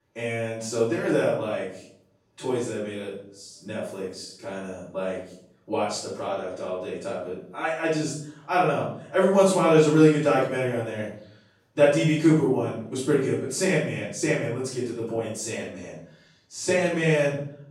and so they're that like toys that made us netflix kind of like Watch the product all day, type of. I, I just, I don't know. Every once in a while, there's a really good documentary on there. That DB Cooper one was pretty good, but Sandman, Sandman, let's get to the point. Sandman, Sandman,